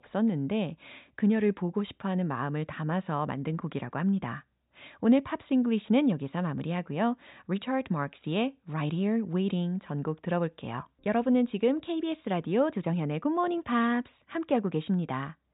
그녀를 보고 싶어하는 마음을 담아서 만든 곡이라고 합니다. 오늘 팝싱글리시는 여기서 마무리하고요. 리처드 마크스의 Right Here Waiting 전곡 들어볼게요. 여러분은 지금 KBS 라디오 조정현의 Good Morning p o 함께하고 계십니다.